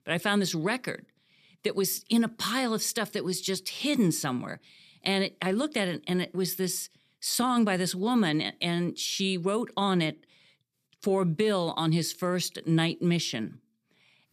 But I found this record that was in a pile of stuff that was just hidden somewhere. And it, I looked at it, and it was this song by this woman. And she wrote on it for Bill on his first night mission.